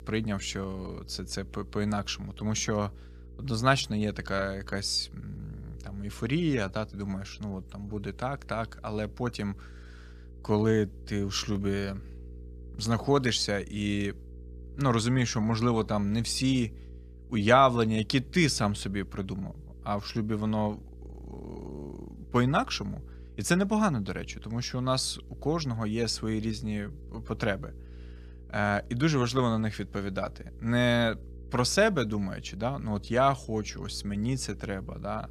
що це, це по-інакшому, тому що. Однозначно є така якась ейфорія, та? ти думаєш, ну, от там буде так, так, але потім, коли ти в шлюбі знаходишся і ну, розумієш, що, можливо, там не всі уявлення, які ти сам собі придумав, а в шлюбі воно по-інакшому, і це непогано, до речі, тому що у нас у кожного є свої різні потреби, і дуже важливо на них відповідати. Не про себе, думаючи, да, ну от я хочу, ось мені це треба. Да,